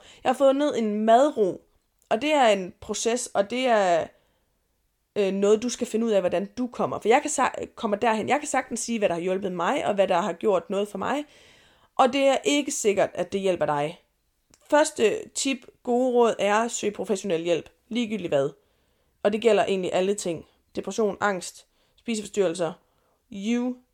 Jeg har fået ned en madro, og det er en proces, og det er øh, noget, du skal finde ud af, hvordan du kommer. For jeg kan sa- kommer derhen, jeg kan sagtens sige, hvad der har hjulpet mig, og hvad der har gjort noget for mig. Og det er ikke sikkert, at det hjælper dig første tip, gode råd er at søge professionel hjælp. Ligegyldigt hvad? Og det gælder egentlig alle ting. Depression, angst, spiseforstyrrelser, you